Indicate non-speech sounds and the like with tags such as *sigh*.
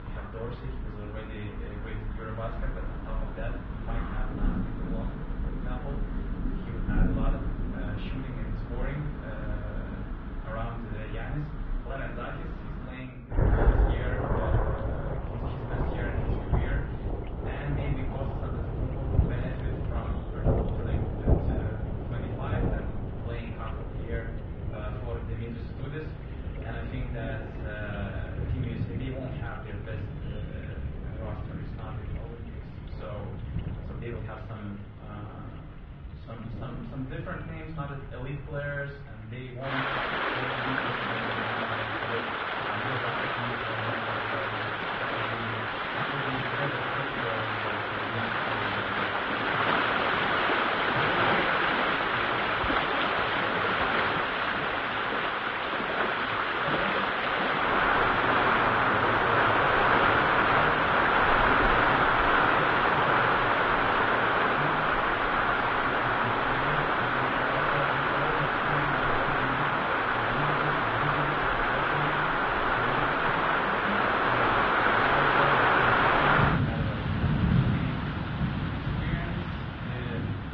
We have Dorsey; he was already uh, great in Eurobasket, but on top of that, you might have Nazmitro long, for example. He would add a lot of uh, shooting and scoring. Uh, Around Yanis. Uh, Larenzakis, he's playing his *laughs* year, uh, his, his best year in his career. Then maybe Costa Santa Tocumbo will benefit from, first of all, turning uh, to 25 and playing half of the year uh, for Dimitris Satoudis. And I think that uh, Team USA, they won't have their best uh, roster. It's not the Olympics. So so they will have some, uh, some, some, some different names, not elite players, and they won't play defense against Yanis like our uh, Eurobasket team for example so it, it will be it will be better fit for for for Greece to be competitive uh in the finals and Euroleague champions quick predictions have Barca, actually that would be my bold prediction because it's Konas it would be an amazing story. Fair tale for for *laughs* Charis, maybe to finish it off his head coaching experience in Barcelona his future unclear in, in Barca. They have all the experience in the world they need with Mirotić, with Higgins, with Vesely. They're not the most attractive team, but the final four uh, kicks in. It's the matter of handling two games. The experience, the